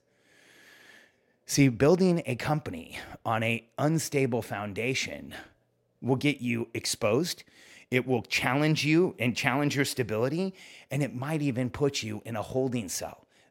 See, building a company on an unstable foundation. Will get you exposed. It will challenge you and challenge your stability. And it might even put you in a holding cell.